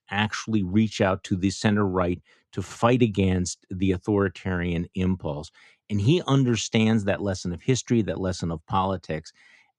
actually reach out to the center right to fight against the authoritarian impulse and he understands that lesson of history that lesson of politics